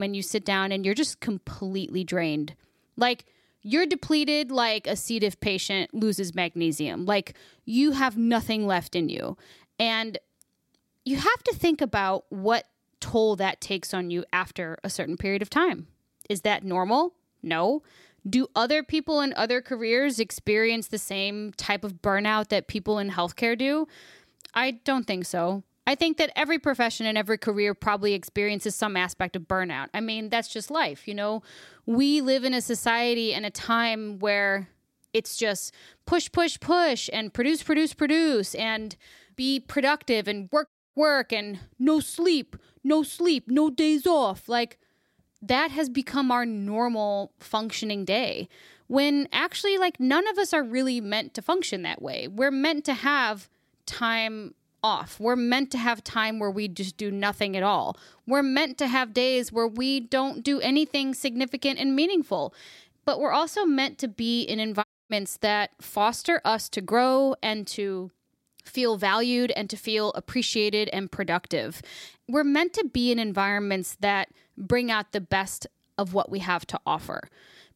and you sit down and you're just completely drained. Like you're depleted, like a C. diff patient loses magnesium. Like you have nothing left in you. And you have to think about what toll that takes on you after a certain period of time. Is that normal? No. Do other people in other careers experience the same type of burnout that people in healthcare do? I don't think so. I think that every profession and every career probably experiences some aspect of burnout. I mean, that's just life, you know? We live in a society and a time where it's just push, push, push, and produce, produce, produce, and be productive and work, work, and no sleep, no sleep, no days off. Like, that has become our normal functioning day when actually, like, none of us are really meant to function that way. We're meant to have time off. We're meant to have time where we just do nothing at all. We're meant to have days where we don't do anything significant and meaningful. But we're also meant to be in environments that foster us to grow and to feel valued and to feel appreciated and productive. We're meant to be in environments that bring out the best of what we have to offer